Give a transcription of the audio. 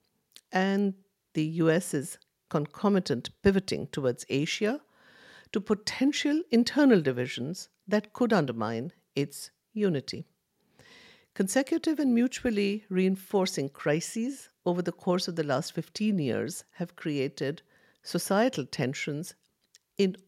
and the US's Concomitant pivoting towards Asia to potential internal divisions that could undermine its unity. Consecutive and mutually reinforcing crises over the course of the last 15 years have created societal tensions in